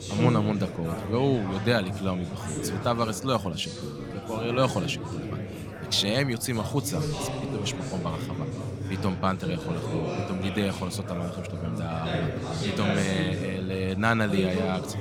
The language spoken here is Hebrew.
המון המון דקות, והוא יודע לקלוע מבחוץ, וטווארסט לא יכול להשאיר אותו לבד, ופואריה לא יכול להשאיר אותו לבד. וכשהם יוצאים החוצה, אז פתאום יש מקום ברח פתאום פנתר יכול לחדור, פתאום לידי יכול לעשות את המהלכים שלו בעמדה הארבע, פתאום אה, אה, לנאנלי היה קצת